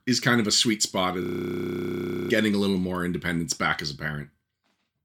is kind of a sweet spot as getting a little more independence back as a parent